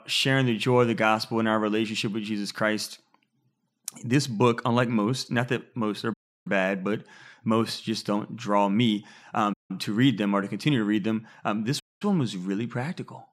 sharing the joy of the gospel and our relationship with jesus christ this book unlike most not that most are bad but most just don't draw me um, to read them or to continue to read them. Um, this one was really practical.